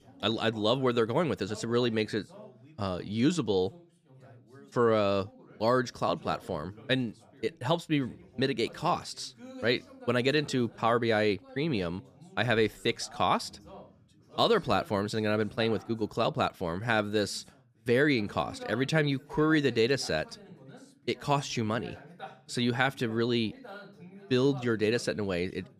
I I love where they're going with this. It really makes it. Uh, usable for a large cloud platform. And it helps me mitigate costs, right? When I get into Power BI Premium, I have a fixed cost. Other platforms, and again, I've been playing with Google Cloud Platform, have this varying cost. Every time you query the data set, it costs you money. So you have to really build your data set in a way. It,